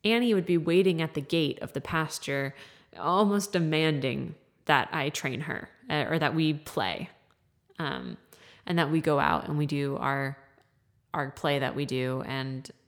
Annie would be waiting at the gate of the pasture, almost demanding that I train her or that we play um, and that we go out and we do our our play that we do and